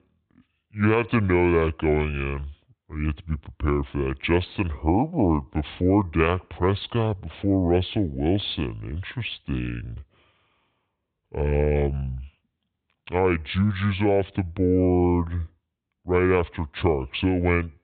You have to know that going in, or you have to be prepared for that. Justin Herbert before Dak Prescott before Russell Wilson. Interesting. Um, all right, Juju's off the board right after Chark. So it went